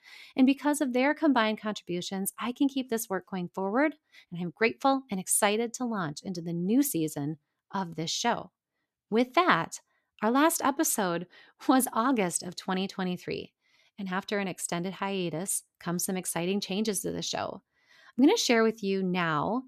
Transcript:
And because of their combined contributions, I can keep this work going forward. And I'm grateful and excited to launch into the new season of this show. With that, our last episode was August of 2023. And after an extended hiatus, come some exciting changes to the show. I'm going to share with you now